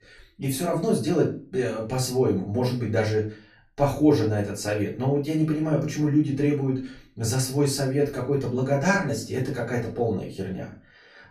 и все равно сделать по-своему, может быть, даже похоже на этот совет. Но вот я не понимаю, почему люди требуют за свой совет какой-то благодарности, это какая-то полная херня.